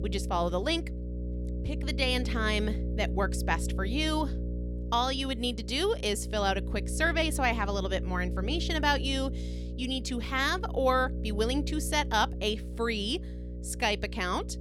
just follow the link, pick the day and time that works best for you. All you would need to do is fill out a quick survey so I have a little bit more information about you. You need to have or be willing to set up a free Skype account,